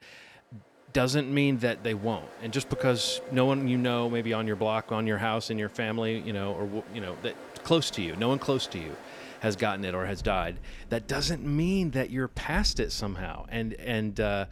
doesn't mean that they won't. And just because no one you know, maybe on your block, on your house, in your family, you know, or, you know, that close to you no one close to you has gotten it or has died that doesn't mean that you're past it somehow and and uh,